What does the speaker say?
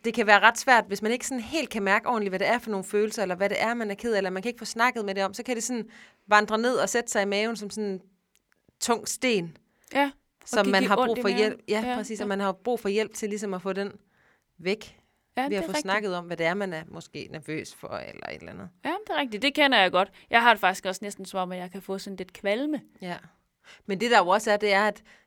det kan være ret svært, hvis man ikke sådan helt kan mærke ordentligt, hvad det er for nogle følelser, eller hvad det er, man er ked af, eller man kan ikke få snakket med det om, så kan det sådan vandre ned og sætte sig i maven som sådan en tung sten. Ja, som man, give give har ondt, ja, præcis, ja. man har brug for hjælp. Ja, man har brug for hjælp til ligesom at få den væk. Ja, Vi har det er fået rigtigt. snakket om, hvad det er, man er måske nervøs for, eller et eller andet. Ja, det er rigtigt. Det kender jeg godt. Jeg har det faktisk også næsten som om, at jeg kan få sådan lidt kvalme. Ja. Men det der jo også er, det er, at